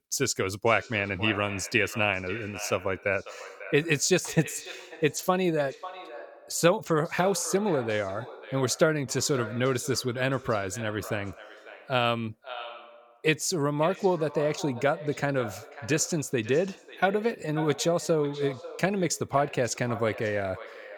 cisco is a black man and he runs ds9 and stuff like that it, it's just it's it's funny that so for how similar they are and we're starting to sort of notice this with enterprise and everything um it's remarkable that they actually got the kind of distance they did out of it and which also it kind of makes the podcast kind of like a uh,